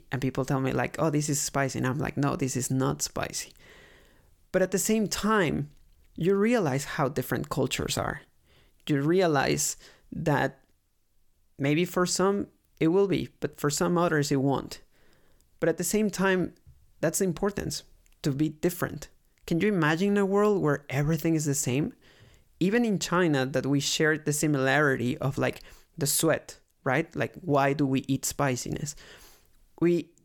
and people tell me like oh this is spicy and i'm like no this is not spicy but at the same time you realize how different cultures are you realize that maybe for some it will be, but for some others it won't. But at the same time, that's the importance to be different. Can you imagine a world where everything is the same? Even in China, that we shared the similarity of like the sweat, right? Like, why do we eat spiciness? We